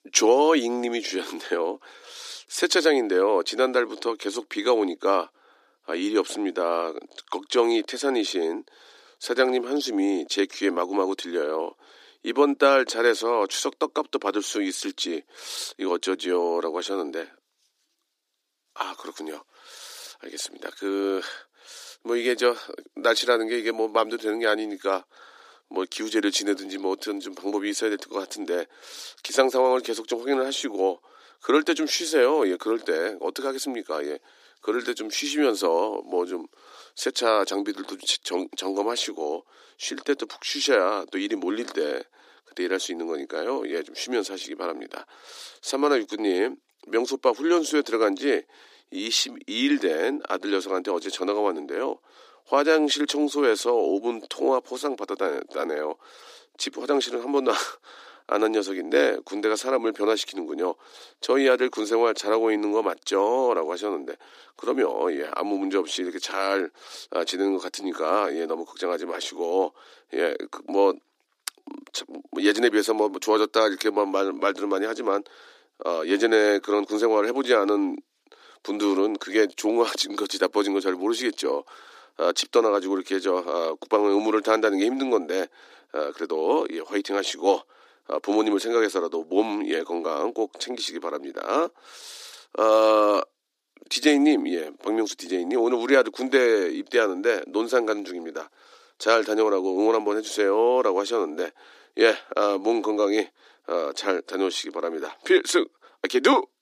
조익 님이 주셨는데요. 세차장인데요. 지난달부터 계속 비가 오니까 아 일이 없습니다. 걱정이 태산이신 사장님 한숨이 제 귀에 마구마구 들려요. 이번 달 잘해서 추석 떡값도 받을 수 있을지 이거 어쩌지요라고 하셨는데 아 그렇군요 알겠습니다 그~ 뭐 이게 저~ 날씨라는 게 이게 뭐~ 마음대로 되는 게 아니니까 뭐~ 기후제를 지내든지 뭐~ 어떤 좀 방법이 있어야 될것 같은데 기상 상황을 계속 좀 확인을 하시고 그럴 때좀 쉬세요 예 그럴 때 어떻게 하겠습니까 예 그럴 때좀 쉬시면서 뭐~ 좀 세차 장비들도 좀 점, 점검하시고 쉴때또푹 쉬셔야 또 일이 몰릴 때 그때 일할 수 있는 거니까요. 얘좀 예, 쉬면서 하시기 바랍니다. 사만화 육군님, 명소빠 훈련소에 들어간 지2 2일된 아들 녀석한테 어제 전화가 왔는데요. 화장실 청소해서 5분 통화 포상 받았다네요. 집 화장실은 한 번도 안한 녀석인데 군대가 사람을 변화시키는군요. 저희 아들 군생활 잘하고 있는 거 맞죠?라고 하셨는데. 그러면 예 아무 문제 없이 이렇게 잘 아, 지내는 것 같으니까 예 너무 걱정하지 마시고 예뭐 뭐 예전에 비해서 뭐 좋아졌다 이렇게 말 말들 많이 하지만 어 예전에 그런 군 생활을 해보지 않은 분들은 그게 좋은 것인지 나쁜 것인지 잘 모르시겠죠 아집 떠나가지고 이렇게 저아 국방의 의무를 다한다는 게 힘든 건데 아, 그래도 예 화이팅 하시고 아, 부모님을 생각해서라도 몸예 건강 꼭 챙기시기 바랍니다 어~ 아, 디제이 님. 예. 박명수 디제이 님. 오늘 우리 아들 군대 입대하는데 논산 가는 중입니다. 잘 다녀오라고 응원 한번 해 주세요라고 하셨는데. 예. 아몸 건강히 아잘 다녀오시기 바랍니다. 필승. 기도.